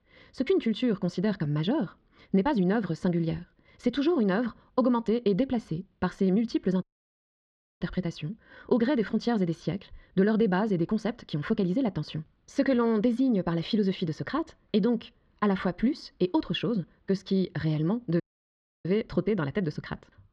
Ce qu'une culture considère comme majeur n'est pas une œuvre singulière, c'est toujours une œuvre augmentée et déplacée par ses multiples interprétations, au gré des frontières et des siècles, de leurs débats et des concepts qui ont focalisé l'attention. Ce que l'on désigne par la philosophie de Socrate est donc à la fois plus et autre chose que ce qui réellement devait trotter dans la tête de Socrate.